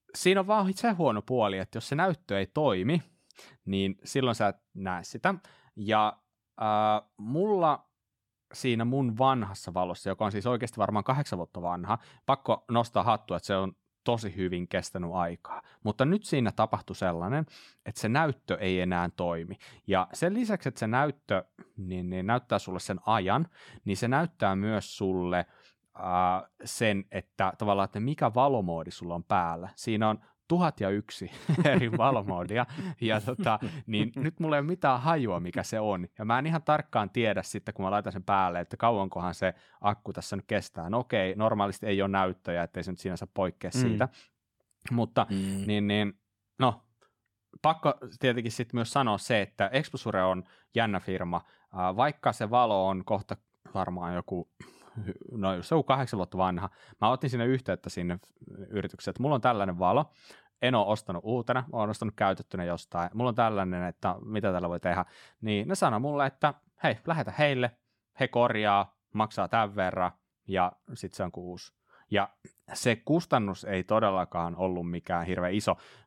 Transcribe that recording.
siinä on vaan se huono puoli, että jos se näyttö ei toimi, niin silloin sä et näe sitä. Ja äh, mulla siinä mun vanhassa valossa, joka on siis oikeasti varmaan kahdeksan vuotta vanha, pakko nostaa hattua, että se on tosi hyvin kestänyt aikaa, mutta nyt siinä tapahtui sellainen, että se näyttö ei enää toimi, ja sen lisäksi, että se näyttö niin, niin näyttää sulle sen ajan, niin se näyttää myös sulle äh, sen, että tavallaan, että mikä valomoodi sulla on päällä, siinä on tuhat ja yksi eri valomoodia, ja tota, niin nyt mulla ei ole mitään hajua, mikä se on, ja mä en ihan tarkkaan tiedä sitten, kun mä laitan sen päälle, että kauankohan se akku tässä nyt kestää, no, okei, normaalisti ei ole näyttöjä, ettei se nyt sinänsä poikkea siitä, mm. mutta mm. niin, niin, no, pakko tietenkin sitten myös sanoa se, että Exposure on jännä firma, vaikka se valo on kohta varmaan joku, no se kahdeksan vuotta vanha, mä otin sinne yhteyttä sinne yritykseen, mulla on tällainen valo, en ole ostanut uutena, olen ostanut käytettynä jostain, mulla on tällainen, että mitä tällä voi tehdä, niin ne sanoo mulle, että hei, lähetä heille, he korjaa, maksaa tämän verran ja sitten se on kuusi. Ja se kustannus ei todellakaan ollut mikään hirveän iso.